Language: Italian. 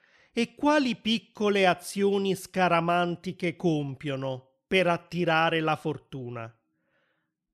E quali piccole azioni scaramantiche compiono per attirare la fortuna?